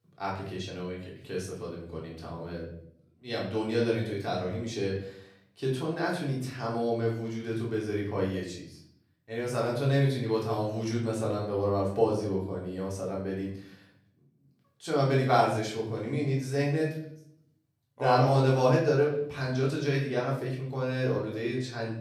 اپلیکیشن هایی که استفاده میکنیم تمام میگم دنیا داره این توی تراحی میشه که تو نتونی تمام وجودتو بذاری پایی یه چیز یعنی مثلا تو نمیتونی با تمام وجود مثلا به معروف بازی بکنی یا مثلا برید چون من بری ورزش بکنیم میبینی ای ذهنت در آمد. آن واحد داره 50 تا جای دیگر هم فکر میکنه آلوده چند،